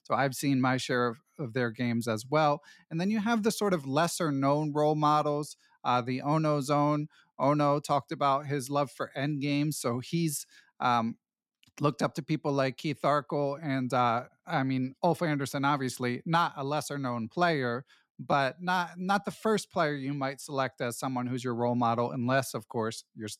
so i've seen my share of, of their games as well and then you have the sort of lesser known role models uh, the ono zone ono talked about his love for end games so he's um, looked up to people like keith arkel and uh, i mean ulf Anderson, obviously not a lesser known player but not not the first player you might select as someone who's your role model, unless of course you're,